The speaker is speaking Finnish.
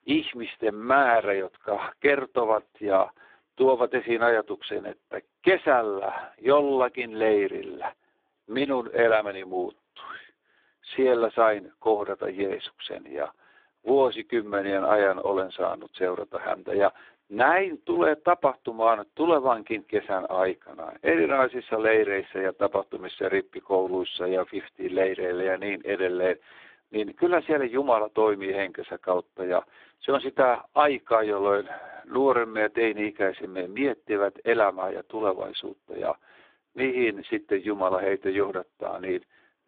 ihmisten määrä, jotka kertovat ja tuovat esiin ajatuksen, että kesällä jollakin leirillä minun elämäni muuttuu siellä sain kohdata Jeesuksen ja vuosikymmenien ajan olen saanut seurata häntä. Ja näin tulee tapahtumaan tulevankin kesän aikana. Erilaisissa leireissä ja tapahtumissa, rippikouluissa ja 50 leireillä ja niin edelleen. Niin kyllä siellä Jumala toimii henkensä kautta ja se on sitä aikaa, jolloin nuoremme ja teini-ikäisemme miettivät elämää ja tulevaisuutta ja mihin sitten Jumala heitä johdattaa, niin